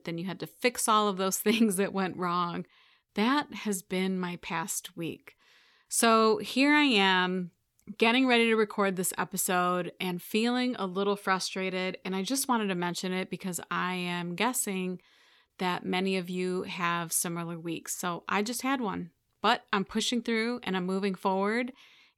then you had to fix all of those things that went wrong. that has been my past week. So, here I am getting ready to record this episode and feeling a little frustrated. And I just wanted to mention it because I am guessing that many of you have similar weeks. So, I just had one, but I'm pushing through and I'm moving forward.